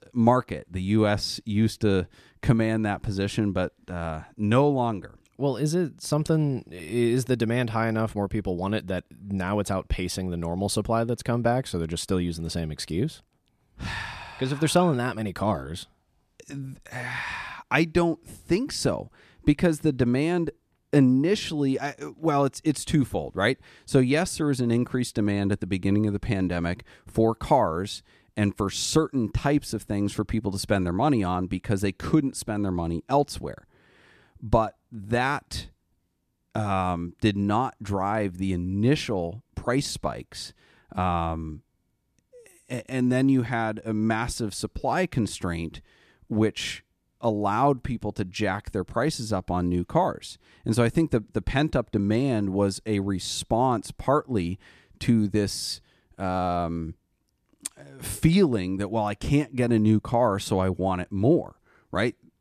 market the U S used to command that position but uh, no longer well is it something is the demand high enough more people want it that now it's outpacing the normal supply that's come back so they're just still using the same excuse because if they're selling that many cars. I don't think so, because the demand initially. Well, it's it's twofold, right? So yes, there was an increased demand at the beginning of the pandemic for cars and for certain types of things for people to spend their money on because they couldn't spend their money elsewhere. But that um, did not drive the initial price spikes, um, and then you had a massive supply constraint, which. Allowed people to jack their prices up on new cars, and so I think that the, the pent up demand was a response partly to this um, feeling that well, I can't get a new car, so I want it more, right?